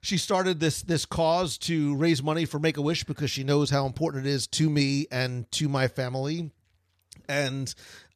She started this this cause to raise money for Make a Wish because she knows how important it is to me and to my family, and,